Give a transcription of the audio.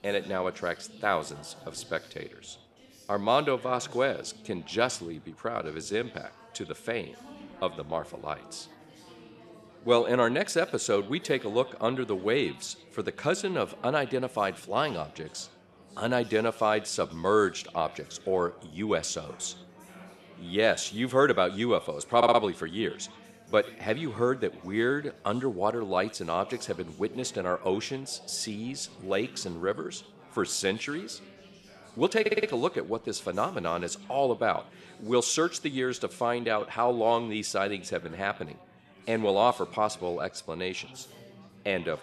and it now attracts thousands of spectators. Armando Vasquez can justly be proud of his impact to the fame of the Marfa Lights. Well, in our next episode we take a look under the waves for the cousin of unidentified flying objects, unidentified submerged objects or USOs. Yes, you've heard about UFOs probably for years, but have you heard that weird underwater lights and objects have been witnessed in our oceans, seas, lakes, and rivers for centuries? We'll take a look at what this phenomenon is all about. We'll search the years to find out how long these sightings have been happening, and we'll offer possible explanations. And of